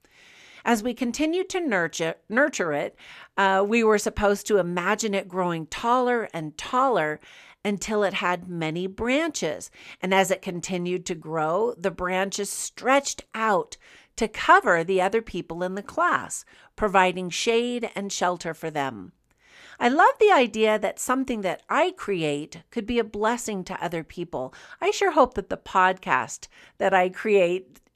As we continued to nurture, nurture it, uh, we were supposed to imagine it growing taller and taller until it had many branches. And as it continued to grow, the branches stretched out to cover the other people in the class, providing shade and shelter for them. I love the idea that something that I create could be a blessing to other people. I sure hope that the podcast that I create